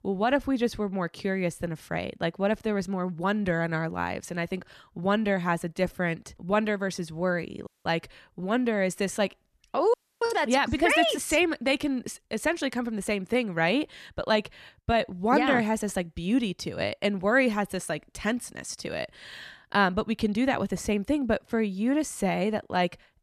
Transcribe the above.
well, what if we just were more curious than afraid? Like, what if there was more wonder in our lives? And I think wonder has a different, wonder versus worry. Like, wonder is this, like, oh, that's, yeah, because it's the same. They can essentially come from the same thing, right? But, like, but wonder yeah. has this, like, beauty to it, and worry has this, like, tenseness to it. Um, but we can do that with the same thing. But for you to say that, like,